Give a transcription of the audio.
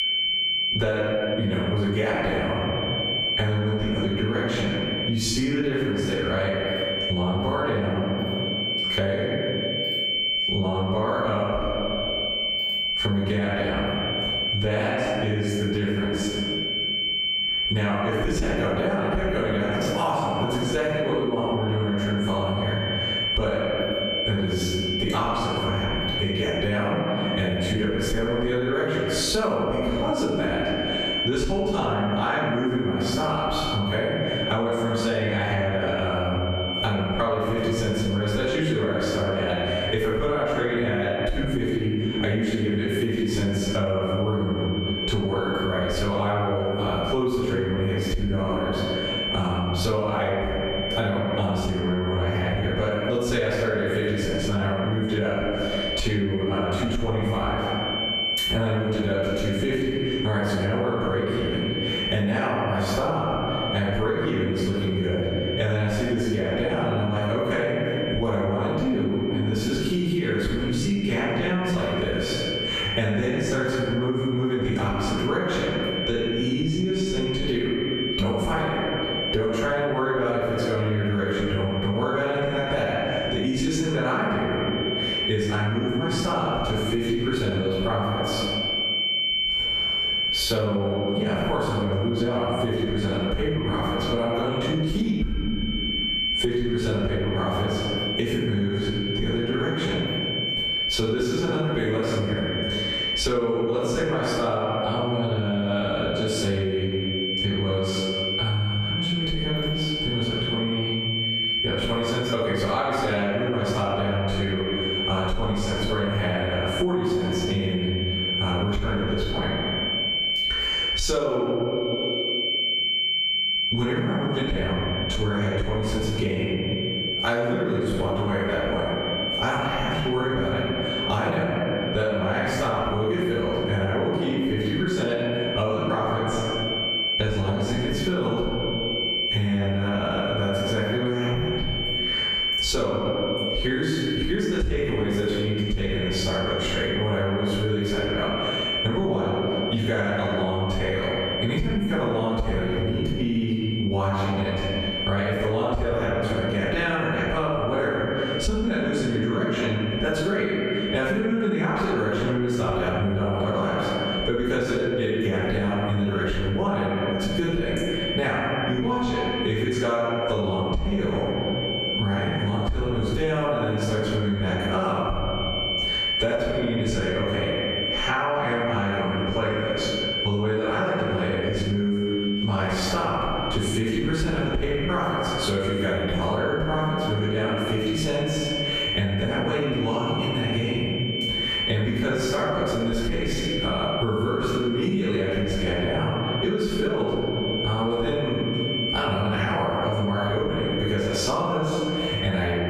that, you know, was a gap down and then went the other direction. You see the difference there, right? Long bar down, okay. Long bar up from a gap down. That is the difference. Now, if this had gone down and kept going down, that's awesome. That's exactly what we want when we're doing our trend following here. But that is the opposite of what happened. It gapped down and then chewed up its tail and went the other direction. So, because of that, this whole time I am moving my stops. Okay. I went from saying I had a, a i don't know probably 50 cents in risk that's usually where i start at if i put on trade at 250 i usually give it 50 cents of room to work right so i will uh, close the trade when it hits $2 um, so i i don't honestly remember what i had here but let's say i started at 50 cents and i moved it up to uh, 225 and then i moved it up to 250 all right so now we're at break even and now my stop at break even is looking good. And then I see this gap down, and I'm like, okay, what I want to do, and this is key here, is when you see gap downs like this, and then it starts move, moving the opposite direction, the easiest thing to do, don't fight it. Don't try and worry about if it's going in your direction. Don't, don't worry about anything like that. The easiest thing that I do is I move my stop to 50% of those profits so yeah of course i'm going to lose out on 50% of the paper profits but i'm going to keep 50% of paper profits if it moves the other direction so this is another big lesson here so let's say my stop i'm going to just say it was uh, how much did we take out of this i think it was like 20 yeah it was 20 cents okay so obviously i had moved my stop down to uh, 20 cents where it had uh, 40 cents in uh, return at this point so, whenever I moved it down to where it had twenty cents of gain, I literally just walked away at that point. I don't have to worry about it. I know that my stop will get filled, and I will keep fifty percent of the profits as long as it gets filled. And uh, that's exactly what happened. So, here's here's the takeaways that you need to take in this Starbucks trade, and what I was really excited about. Number one. You've got a long tail. Anytime you've got a long tail, you need to be watching it, right? If the long tail happens from a gap down or gap up or whatever, something that moves in your direction, that's great. Now, if it had moved in the opposite direction, we'd have been stopped out and moved on with our lives. But because it, it gapped down in the direction we wanted, that's a good thing. Now, you watch it. If it's got the long tail, right? The long tail that moves down and then starts moving back up, that's when you need to say, okay how am i going to play this well the way that i like to play it is move my stop to 50% of the paper profits so if you've got a dollar in profits move it down to 50 cents and that way you lock in that gain and because starbucks in this case uh, reversed immediately after this gap down it was filled uh, within i don't know an hour of the market opening because i saw this and i uh,